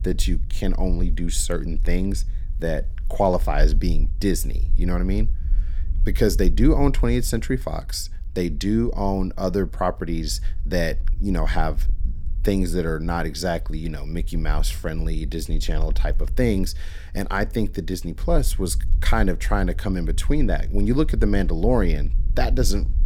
that you can only do certain things that qualify as being Disney. You know what I mean? Because they do own 20th Century Fox, they do own other properties that, you know, have. Things that are not exactly, you know, Mickey Mouse friendly, Disney Channel type of things, and I think the Disney Plus was kind of trying to come in between that. When you look at the Mandalorian, that doesn't